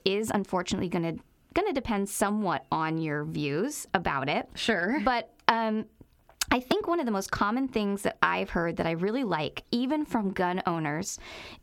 is unfortunately gonna gonna depend somewhat on your views about it. Sure. But um, I think one of the most common things that I've heard that I really like, even from gun owners,